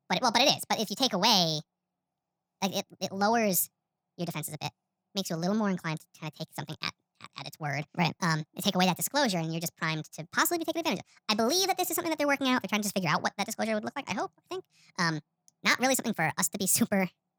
But it well, but it is. But if you take away like it it lowers your defenses a bit makes you a little more inclined to kind of take something at at, at its word right um, they take away that disclosure and you're just primed to possibly be taken advantage of i believe that this is something that they're working out they're trying to just figure out what that disclosure would look like i hope i think um, not really something for us to be super